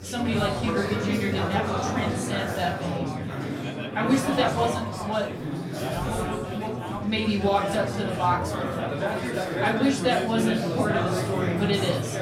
somebody like Ken Griffey Jr. didn't have to transcend that behavior. I wish that that wasn't what, what what what maybe walked up to the box with him. I wish that wasn't a part of his story, but it is,